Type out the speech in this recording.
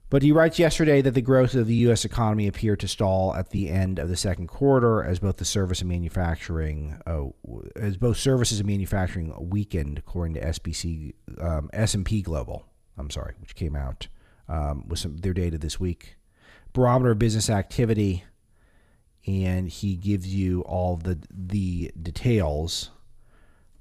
But he writes yesterday that the growth of the U.S. economy appeared to stall at the end of the second quarter as both the service and manufacturing, uh, as both services and manufacturing weakened, according to SBC, um, S&P Global. I'm sorry, which came out um, with some their data this week, barometer of business activity, and he gives you all the the details.